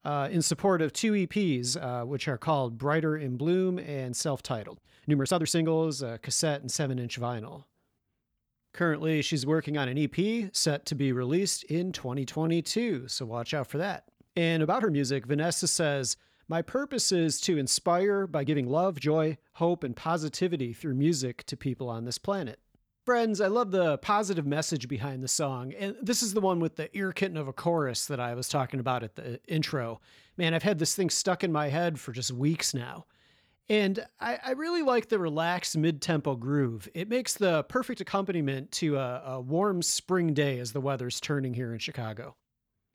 in support of two eps uh, which are called brighter in bloom and self-titled numerous other singles uh, cassette and seven-inch vinyl currently she's working on an ep set to be released in 2022 so watch out for that and about her music vanessa says my purpose is to inspire by giving love joy hope and positivity through music to people on this planet Friends, I love the positive message behind the song. And this is the one with the ear kitten of a chorus that I was talking about at the intro. Man, I've had this thing stuck in my head for just weeks now. And I, I really like the relaxed mid tempo groove. It makes the perfect accompaniment to a, a warm spring day as the weather's turning here in Chicago.